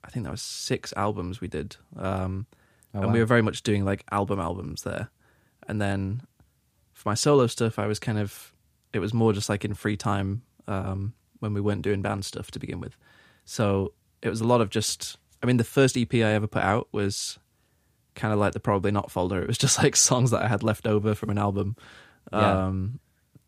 I think that was six albums we did. Um, Oh, and wow. we were very much doing like album albums there. And then for my solo stuff, I was kind of, it was more just like in free time um, when we weren't doing band stuff to begin with. So it was a lot of just, I mean, the first EP I ever put out was kind of like the Probably Not Folder. It was just like songs that I had left over from an album um,